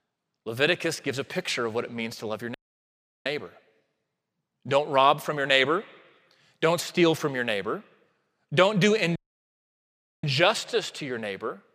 Leviticus gives a picture of what it means to love your neighbor. Don't rob from your neighbor. Don't steal from your neighbor. Don't do injustice to your neighbor.